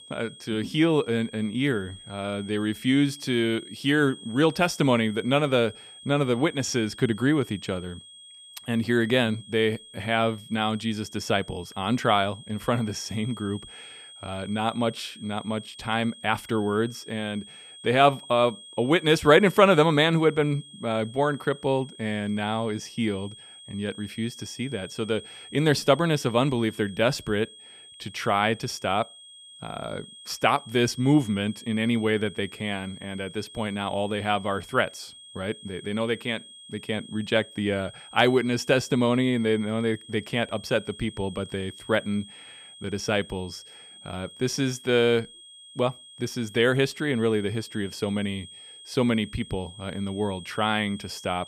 uh, to heal an, an ear, uh, they refused to hear real testimony that none of the none of the witnesses could agree with each other. And here again, they have now Jesus' disciples on trial in front of the same group. Uh, not much, not much time afterwards, and they have a, a witness right in front of them—a man who had been uh, born crippled and now is healed—and yet refused to see that. So the in their stubbornness of unbelief, they're desperate. To try to stop uh, stop this movement in any way that they can, and at this point now, all they have are threats. Right? They, they know they can't they can't reject the uh, eyewitness testimony, and they know they they can't upset the people, but they threaten the disciples. Uh, this is the well. This is their history, and really the history of so many so many people uh, in the world trying to